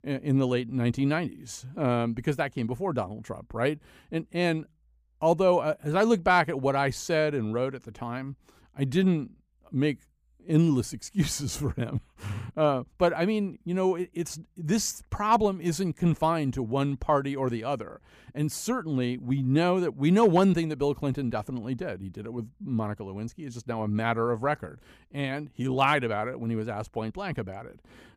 in the late 1990s, um, because that came before Donald Trump, right? And, and although, uh, as I look back at what I said and wrote at the time, I didn't make endless excuses for him. Uh, but I mean, you know, it, it's this problem isn't confined to one party or the other. And certainly we know that we know one thing that Bill Clinton definitely did. He did it with Monica Lewinsky. It's just now a matter of record. And he lied about it when he was asked point blank about it.